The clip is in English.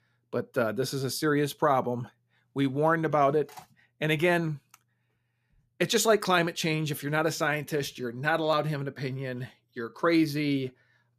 but uh, this is a serious problem we warned about it and again it's just like climate change if you're not a scientist you're not allowed to have an opinion you're crazy.